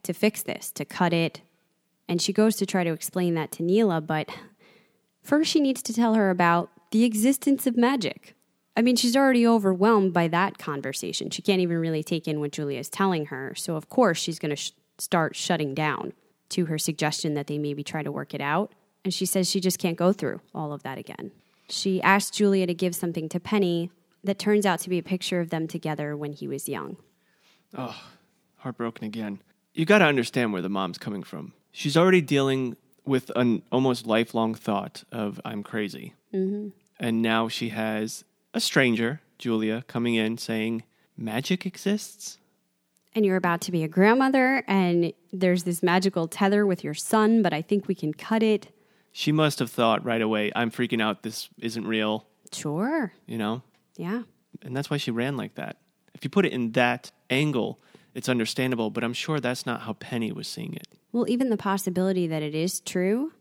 to fix this, to cut it. And she goes to try to explain that to Neela, but first she needs to tell her about the existence of magic. I mean, she's already overwhelmed by that conversation. She can't even really take in what Julia is telling her. So, of course, she's going to sh- start shutting down to her suggestion that they maybe try to work it out. And she says she just can't go through all of that again. She asks Julia to give something to Penny. That turns out to be a picture of them together when he was young. Oh, heartbroken again. You gotta understand where the mom's coming from. She's already dealing with an almost lifelong thought of, I'm crazy. Mm-hmm. And now she has a stranger, Julia, coming in saying, Magic exists? And you're about to be a grandmother, and there's this magical tether with your son, but I think we can cut it. She must have thought right away, I'm freaking out, this isn't real. Sure. You know? yeah and that's why she ran like that if you put it in that angle it's understandable but i'm sure that's not how penny was seeing it. well even the possibility that it is true